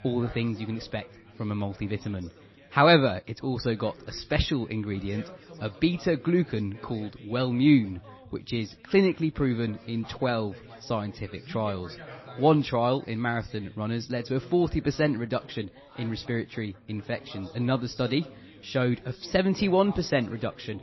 all the things you can expect from a multivitamin however it's also got a special ingredient a beta-glucan called wellmune which is clinically proven in 12 scientific trials one trial in marathon runners led to a 40% reduction in respiratory infections. Another study showed a 71% reduction